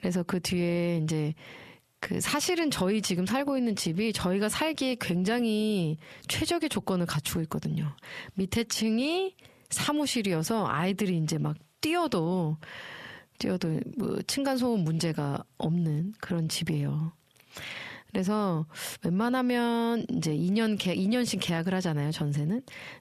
그 뒤에 이제, 그, 사실은 저희 지금 살고 있는 집이 저희가 살기에 굉장히 최적의 조건을 갖추고 있거든요. 밑에 층이 사무실이어서 아이들이 이제 막 뛰어도, 뛰어도 층간소음 문제가 없는 그런 집이에요. 그래서 웬만하면 이제 (2년) 개, (2년씩) 계약을 하잖아요 전세는